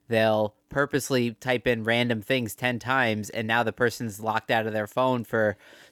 They'll purposely type in random things 10 times and now the person's locked out of their phone for...